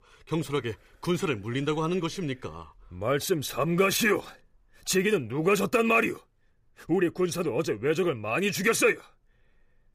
경솔하게 군사를 물린다고 하는 것입니까? 말씀 삼가시오 제기는 누가 졌단 말이오. 우리 군사도 어제 왜적을 많이 죽였어요.